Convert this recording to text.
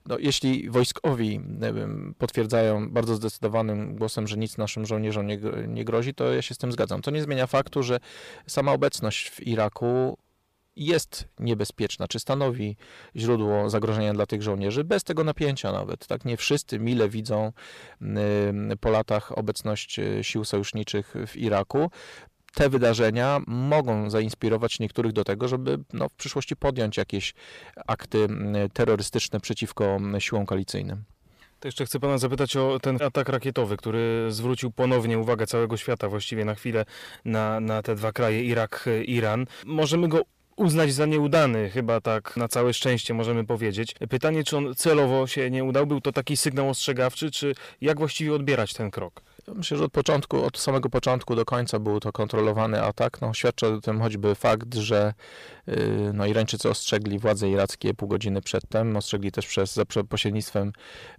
No, jeśli wojskowi nie wiem, potwierdzają bardzo zdecydowanym głosem, że nic naszym żołnierzom nie, nie grozi, to ja się z tym zgadzam. To nie zmienia faktu, że sama obecność w Iraku jest niebezpieczna, czy stanowi źródło zagrożenia dla tych żołnierzy bez tego napięcia nawet. Tak nie wszyscy mile widzą po latach obecność sił sojuszniczych w Iraku. Te wydarzenia mogą zainspirować niektórych do tego, żeby no, w przyszłości podjąć jakieś akty terrorystyczne przeciwko siłom kalicyjnym. To jeszcze chcę pana zapytać o ten atak rakietowy, który zwrócił ponownie uwagę całego świata, właściwie na chwilę, na, na te dwa kraje Irak i Iran. Możemy go Uznać za nieudany, chyba tak na całe szczęście możemy powiedzieć. Pytanie, czy on celowo się nie udał, był to taki sygnał ostrzegawczy, czy jak właściwie odbierać ten krok. Myślę, że od, początku, od samego początku do końca był to kontrolowany atak. No, świadczy o tym choćby fakt, że no, Irańczycy ostrzegli władze irackie pół godziny przedtem. Ostrzegli też przez za pośrednictwem